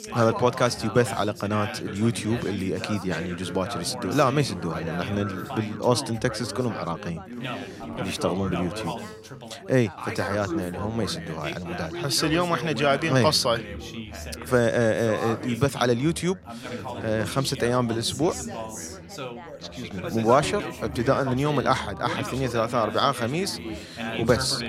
هذا البودكاست يبث على قناه اليوتيوب اللي اكيد يعني جوز باكر يسدوها لا ما يسدوها لان احنا بالاوستن تكساس كلهم عراقيين اللي يشتغلون باليوتيوب اي فتحياتنا لهم ما يسدوها على يعني مدال بس اليوم احنا جايبين قصه يبث على اليوتيوب خمسه ايام بالاسبوع مباشر ابتداء من يوم الأحد أحد اثنين ثلاثة أربعة خميس وبس